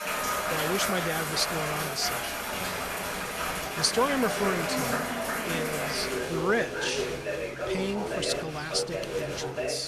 that I wish my dad was still around to see hmm. The story I'm referring to is the rich paying for scholastic entrance